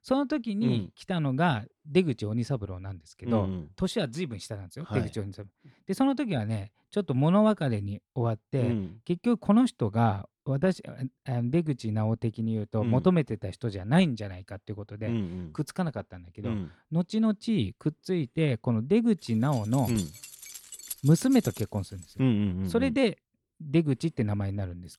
その時に来たのが出口鬼三郎なんですけど、うん、年は随分下なんですよ、うん、出口鬼三郎。はい、でその時はねちょっと物別れに終わって、うん、結局この人が。私出口直的に言うと求めてた人じゃないんじゃないかっていうことでくっつかなかったんだけど、うんうん、後々くっついてこの出口直の娘と結婚するんですよ。うんうんうんうん、それで出口って名前になるんで